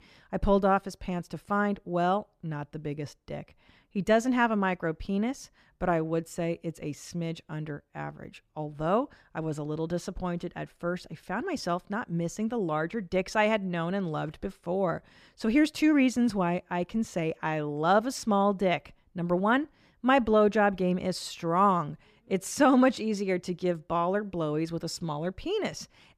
i pulled off his pants to find well not the biggest dick. he doesn't have a micro penis but i would say it's a smidge under average although i was a little disappointed at first i found myself not missing the larger dicks i had known and loved before so here's two reasons why i can say i love a small dick number one. My blowjob game is strong. It's so much easier to give baller blowies with a smaller penis.